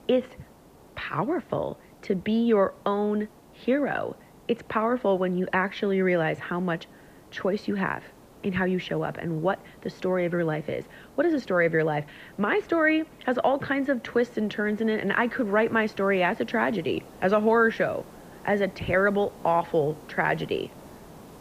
It's powerful to be your own hero. It's powerful when you actually realize how much choice you have in how you show up and what the story of your life is. What is the story of your life? My story has all kinds of twists and turns in it, and I could write my story as a tragedy, as a horror show. As a terrible, awful tragedy